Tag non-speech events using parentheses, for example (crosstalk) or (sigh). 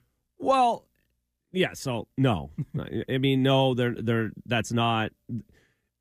Well, yeah. So no, (laughs) I mean no. They're they that's not.